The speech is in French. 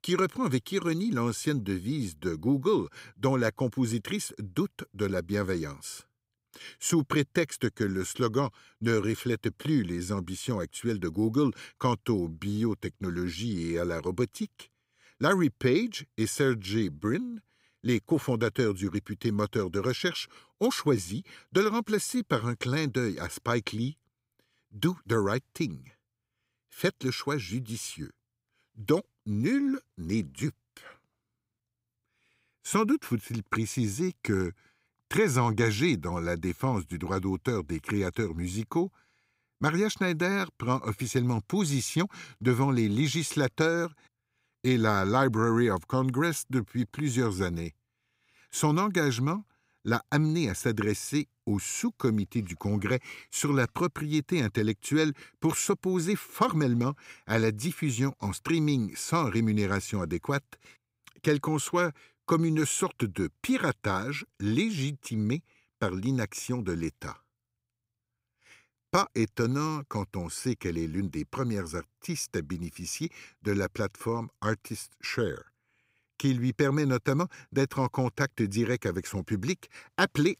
qui reprend avec ironie l'ancienne devise de Google dont la compositrice doute de la bienveillance. Sous prétexte que le slogan ne reflète plus les ambitions actuelles de Google quant aux biotechnologies et à la robotique, Larry Page et Sergey Brin, les cofondateurs du réputé moteur de recherche, ont choisi de le remplacer par un clin d'œil à Spike Lee. Do the right thing. Faites le choix judicieux, dont nul n'est dupe. Sans doute faut-il préciser que très engagé dans la défense du droit d'auteur des créateurs musicaux, Maria Schneider prend officiellement position devant les législateurs et la Library of Congress depuis plusieurs années. Son engagement l'a amené à s'adresser au sous-comité du Congrès sur la propriété intellectuelle pour s'opposer formellement à la diffusion en streaming sans rémunération adéquate, qu'elle conçoit comme une sorte de piratage légitimé par l'inaction de l'État. Pas étonnant quand on sait qu'elle est l'une des premières artistes à bénéficier de la plateforme Artist Share, qui lui permet notamment d'être en contact direct avec son public, appelé